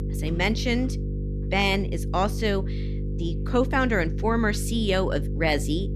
As I mentioned, Ben is also the co founder and former CEO of Rezi,